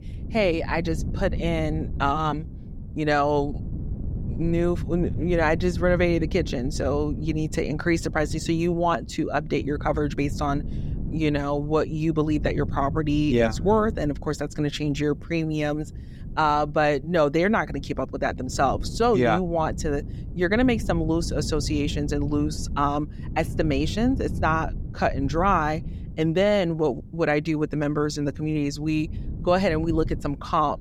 hey i just put in um you know new you know i just renovated the kitchen so you need to increase the price. so you want to update your coverage based on you know what you believe that your property yeah. is worth and of course that's going to change your premiums uh, but no they're not going to keep up with that themselves so yeah. you want to you're going to make some loose associations and loose um estimations it's not cut and dry and then what what i do with the members in the community is we go ahead and we look at some